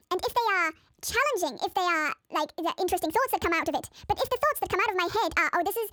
And if they are challenging, if they are like the interesting thoughts that come out of it. But if the thoughts that come out of my head are, oh, this is